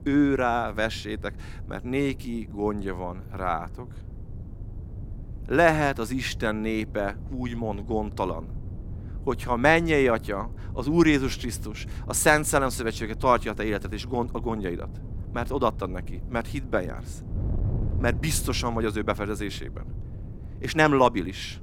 őrávessétek, vessétek, mert néki gondja van rátok. Lehet az Isten népe úgymond mond gondtalan, hogyha a mennyei atya az Úr Jézus Krisztus a szent szövetsége tartja a te életet és a gondjaidat, mert odadtad neki, mert hitben jársz, mert biztosan vagy az ő befejezésében, és nem labilis,